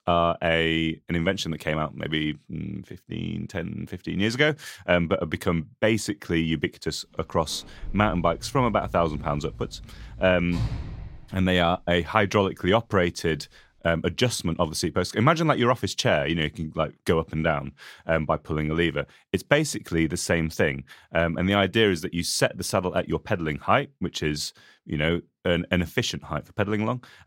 are a, an invention that came out maybe 15, 10, 15 years ago, um, but have become basically ubiquitous across mountain bikes from about a thousand pounds upwards. Um, and they are a hydraulically operated um, adjustment of the seat post. Imagine, like, your office chair, you know, you can like go up and down um, by pulling a lever. It's basically the same thing. Um, and the idea is that you set the saddle at your pedaling height, which is, you know, an efficient height for pedalling along